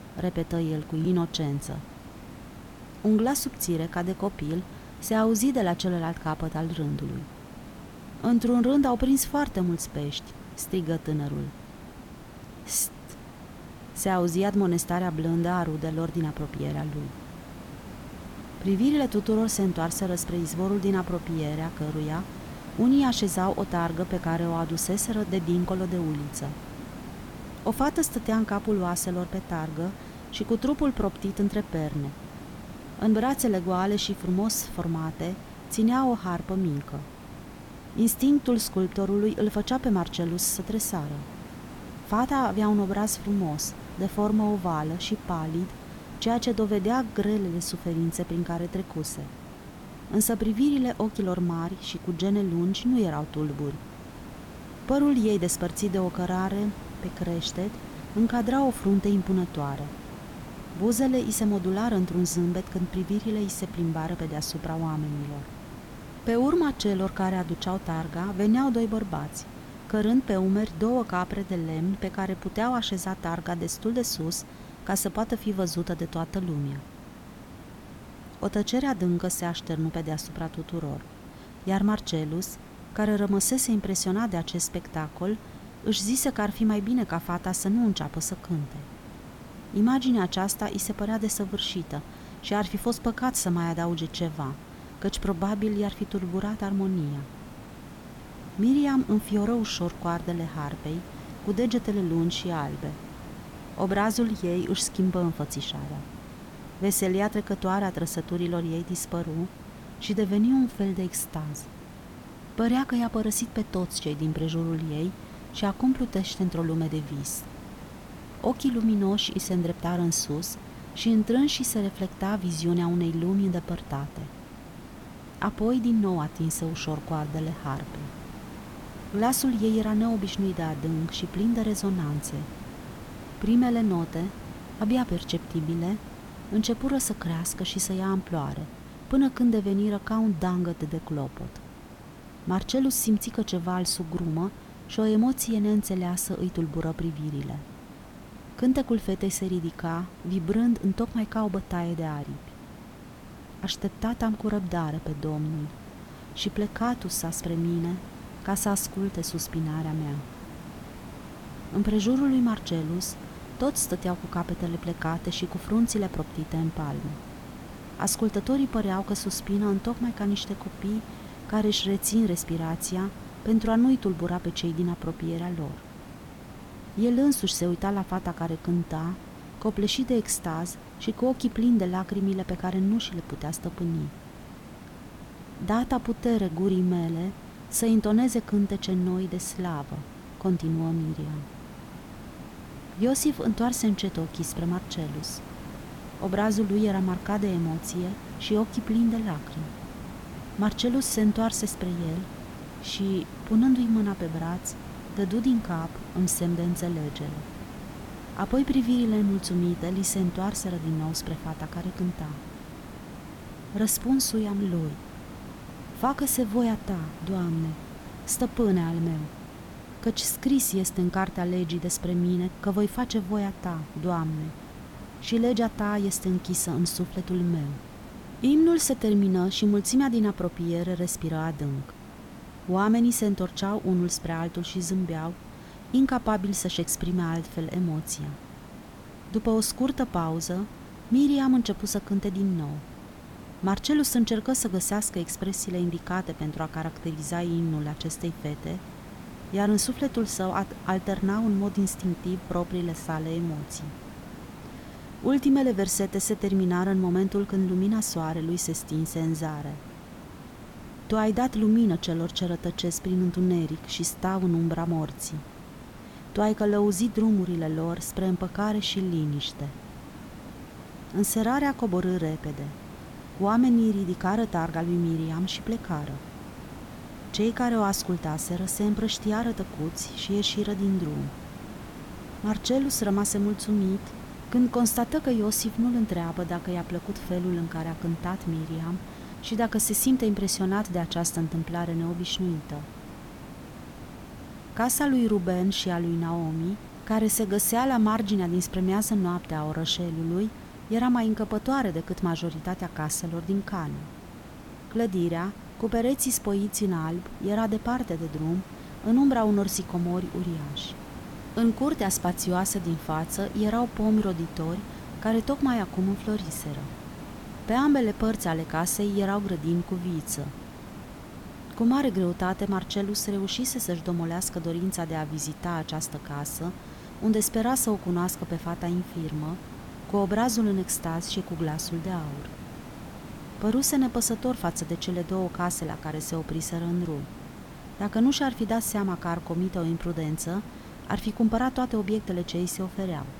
repetă el cu inocență. Un glas subțire, ca de copil, se auzi de la celălalt capăt al rândului. Într-un rând au prins foarte mulți pești, strigă tânărul. St! Se auzi admonestarea blândă a rudelor din apropierea lui. Privirile tuturor se întoarse spre izvorul din apropierea căruia unii așezau o targă pe care o aduseseră de dincolo de uliță. O fată stătea în capul oaselor pe targă și cu trupul proptit între perne. În brațele goale și frumos formate, ținea o harpă mică. Instinctul sculptorului îl făcea pe Marcelus să tresară. Fata avea un obraz frumos, de formă ovală și palid, ceea ce dovedea grelele suferințe prin care trecuse. Însă privirile ochilor mari și cu gene lungi nu erau tulburi. Părul ei despărțit de o cărare, pe creștet, încadra o frunte impunătoare. Buzele îi se modulară într-un zâmbet când privirile îi se plimbară pe deasupra oamenilor. Pe urma celor care aduceau targa veneau doi bărbați, cărând pe umeri două capre de lemn pe care puteau așeza targa destul de sus ca să poată fi văzută de toată lumea. O tăcere adâncă se așternu pe deasupra tuturor, iar Marcelus, care rămăsese impresionat de acest spectacol, își zise că ar fi mai bine ca fata să nu înceapă să cânte. Imaginea aceasta îi se părea desăvârșită și ar fi fost păcat să mai adauge ceva, căci probabil i-ar fi tulburat armonia. Miriam înfioră ușor cu ardele harpei, cu degetele lungi și albe. Obrazul ei își schimbă înfățișarea. Veselia trecătoare a trăsăturilor ei dispăru și deveni un fel de extaz. Părea că i-a părăsit pe toți cei din prejurul ei și acum plutește într-o lume de vis. Ochii luminoși îi se îndreptară în sus și întrân și se reflecta viziunea unei lumini îndepărtate apoi din nou atinse ușor coardele harpei. Glasul ei era neobișnuit de adânc și plin de rezonanțe. Primele note, abia perceptibile, începură să crească și să ia amploare, până când deveniră ca un dangăt de clopot. Marcelus simți că ceva sub sugrumă și o emoție neînțeleasă îi tulbură privirile. Cântecul fetei se ridica, vibrând în tocmai ca o bătaie de aripi așteptat am cu răbdare pe Domnul și plecatul sa spre mine ca să asculte suspinarea mea. În lui Marcelus, toți stăteau cu capetele plecate și cu frunțile proptite în palme. Ascultătorii păreau că suspină în tocmai ca niște copii care își rețin respirația pentru a nu-i tulbura pe cei din apropierea lor. El însuși se uita la fata care cânta, copleșit de extaz și cu ochii plini de lacrimile pe care nu și le putea stăpâni. Data putere gurii mele să intoneze cântece noi de slavă, continuă Miriam. Iosif întoarse încet ochii spre Marcelus. Obrazul lui era marcat de emoție și ochii plini de lacrimi. Marcelus se întoarse spre el și, punându-i mâna pe braț, dădu din cap în semn de înțelegere. Apoi privirile mulțumite li se întoarseră din nou spre fata care cânta. Răspunsul i-am lui. Facă-se voia ta, Doamne, stăpâne al meu, căci scris este în cartea legii despre mine că voi face voia ta, Doamne, și legea ta este închisă în sufletul meu. Imnul se termină și mulțimea din apropiere respiră adânc. Oamenii se întorceau unul spre altul și zâmbeau, incapabil să-și exprime altfel emoția. După o scurtă pauză, Miriam am început să cânte din nou. Marcelus încercă să găsească expresiile indicate pentru a caracteriza inul acestei fete, iar în sufletul său alterna în mod instinctiv propriile sale emoții. Ultimele versete se terminară în momentul când lumina soarelui se stinse în zare. Tu ai dat lumină celor ce rătăcesc prin întuneric și stau în umbra morții că lăuzi drumurile lor spre împăcare și liniște. În Înserarea coborâ repede. Oamenii ridicară targa lui Miriam și plecară. Cei care o ascultaseră se împrăștiară tăcuți și ieșiră din drum. Marcelus rămase mulțumit când constată că Iosif nu-l întreabă dacă i-a plăcut felul în care a cântat Miriam și dacă se simte impresionat de această întâmplare neobișnuită. Casa lui Ruben și a lui Naomi, care se găsea la marginea din spremează noaptea a orășelului, era mai încăpătoare decât majoritatea caselor din Cana. Clădirea, cu pereții spoiți în alb, era departe de drum, în umbra unor sicomori uriași. În curtea spațioasă din față erau pomi roditori, care tocmai acum înfloriseră. Pe ambele părți ale casei erau grădini cu viță, cu mare greutate, Marcelus reușise să-și domolească dorința de a vizita această casă, unde spera să o cunoască pe fata infirmă, cu obrazul în extaz și cu glasul de aur. Păruse nepăsător față de cele două case la care se opriseră în drum. Dacă nu și-ar fi dat seama că ar comite o imprudență, ar fi cumpărat toate obiectele ce îi se ofereau.